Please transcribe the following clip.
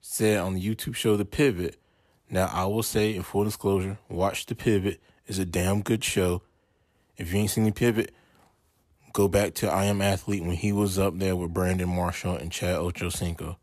said on the YouTube show The Pivot. Now I will say, in full disclosure, watch the Pivot is a damn good show. If you ain't seen the Pivot, go back to I Am Athlete when he was up there with Brandon Marshall and Chad Ochocinco.